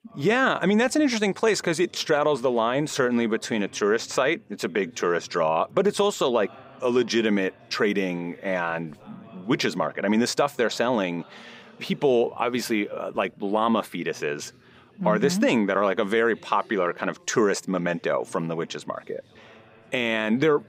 Yeah. I mean, that's an interesting place because it straddles the line, certainly, between a tourist site. It's a big tourist draw, but it's also like a legitimate trading and witches market. I mean, the stuff they're selling, people obviously uh, like llama fetuses are mm-hmm. this thing that are like a very popular kind of tourist memento from the witches market. And they're